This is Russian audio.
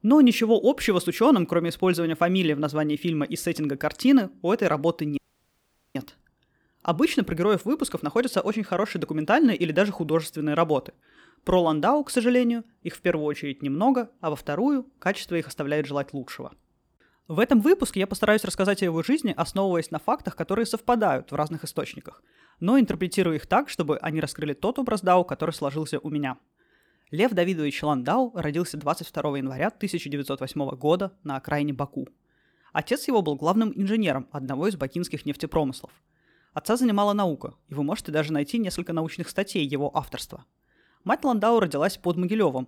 Но ничего общего с ученым, кроме использования фамилии в названии фильма и сеттинга картины, у этой работы нет. Обычно про героев выпусков находятся очень хорошие документальные или даже художественные работы. Про Ландау, к сожалению, их в первую очередь немного, а во вторую – качество их оставляет желать лучшего. В этом выпуске я постараюсь рассказать о его жизни, основываясь на фактах, которые совпадают в разных источниках, но интерпретирую их так, чтобы они раскрыли тот образ Дау, который сложился у меня – Лев Давидович Ландау родился 22 января 1908 года на окраине Баку. Отец его был главным инженером одного из бакинских нефтепромыслов. Отца занимала наука, и вы можете даже найти несколько научных статей его авторства. Мать Ландау родилась под Могилевом